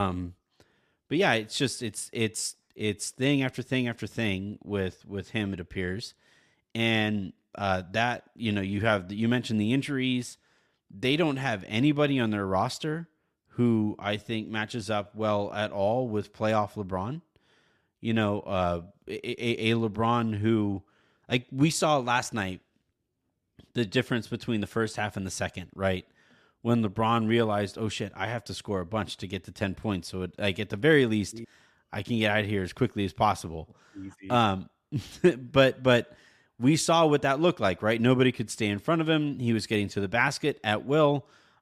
but yeah, it's just it's it's it's thing after thing after thing with, with him, it appears. And uh that you know you have the, you mentioned the injuries they don't have anybody on their roster who i think matches up well at all with playoff lebron you know uh a, a lebron who like we saw last night the difference between the first half and the second right when lebron realized oh shit i have to score a bunch to get to 10 points so it like at the very least i can get out of here as quickly as possible Easy. um but but we saw what that looked like, right? Nobody could stay in front of him. He was getting to the basket at will.